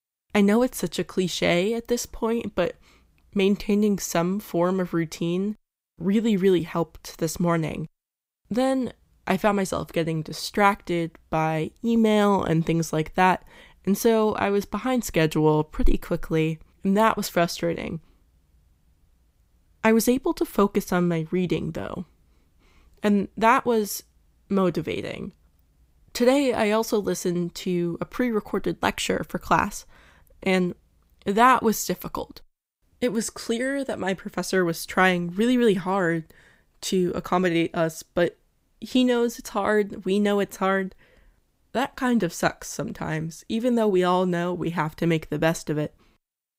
I know it's such a cliche at this point, but maintaining some form of routine really, really helped this morning. Then, I found myself getting distracted by email and things like that, and so I was behind schedule pretty quickly, and that was frustrating. I was able to focus on my reading, though, and that was motivating. Today, I also listened to a pre recorded lecture for class, and that was difficult. It was clear that my professor was trying really, really hard to accommodate us, but he knows it's hard, we know it's hard. That kind of sucks sometimes, even though we all know we have to make the best of it.